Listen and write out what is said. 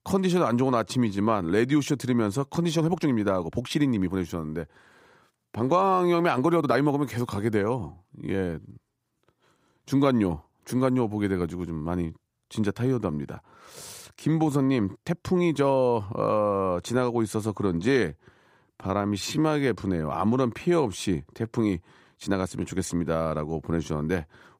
컨디션 안 좋은 아침이지만 라디오쇼 들으면서 컨디션 회복 중입니다. 하고 복시리 님이 보내주셨는데 방광염이 안 걸려도 나이 먹으면 계속 가게 돼요. 예. 중간요. 중간요 보게 돼 가지고 좀 많이 진짜 타이어답니다 김보선 님, 태풍이 저어 지나가고 있어서 그런지 바람이 심하게 부네요. 아무런 피해 없이 태풍이 지나갔으면 좋겠습니다라고 보내 주셨는데